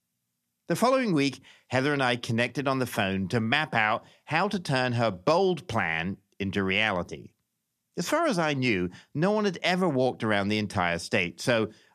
The following week, Heather and I connected on the phone to map out how to turn her bold plan into reality. As far as I knew, no one had ever walked around the entire state, so